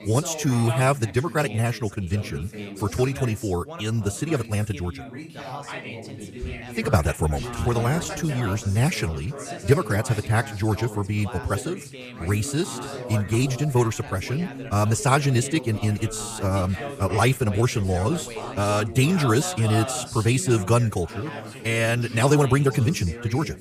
wants to have the Democratic National Convention for 2024 in the city of Atlanta, Georgia. Think about that for a moment. For the last 2 years nationally, Democrats have attacked Georgia for being oppressive, racist, engaged in voter suppression, uh, misogynistic in in its um, uh, life and abortion laws uh, dangerous in its pervasive gun culture and now they want to bring their convention to Georgia.